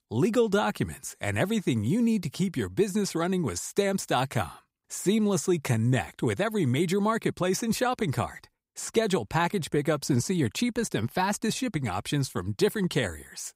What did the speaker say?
legal documents, and everything you need to keep your business running with Stamps.com seamlessly connect with every major marketplace and shopping cart. Schedule package pickups and see your cheapest and fastest shipping options from different carriers.